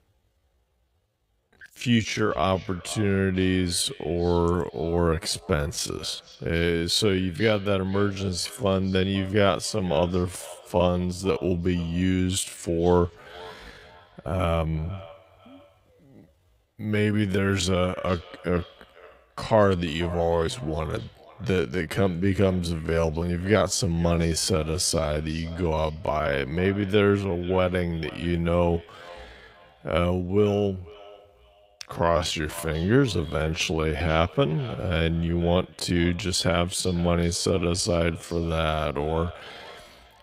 future opportunities or, or expenses. Uh, so you've got that emergency fund, then you've got some other funds that will be used for, um, maybe there's a, a, a car that you've always wanted that, that becomes available. And you've got some money set aside that you go out, and buy it. Maybe there's a wedding that, you know, uh, will cross your fingers eventually happen. And you want to just have some money set aside for that, or,